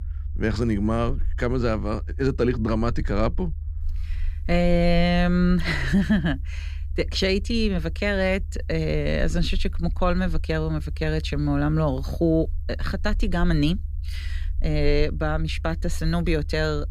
ואיך זה נגמר, כמה זה עבר, איזה תהליך דרמטי קרה פה? כשהייתי מבקרת, אז אני חושבת שכמו כל מבקר ומבקרת שמעולם לא ערכו, חטאתי גם אני. Uh, במשפט השנוא ביותר